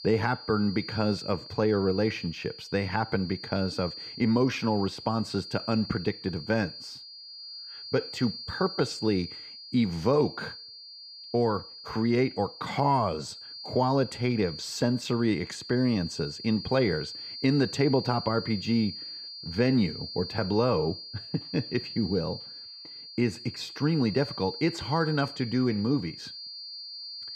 They happen because of player relationships. They happen because of emotional responses to unpredicted events. But to purposely evoke or create or cause Qualitative sensory experiences in players in the tabletop RPG venue or tableau, if you will, is extremely difficult. It's hard enough to do in movies.